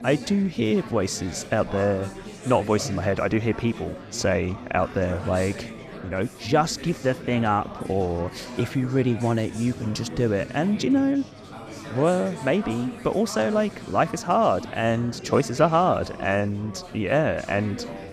I do hear voices out there. Not voices in my head. I do hear people say out there like. You know, just give the thing up. Or if you really want it, you can just do it. And, you know, well, maybe, but also like life is hard and choices are hard. And yeah, and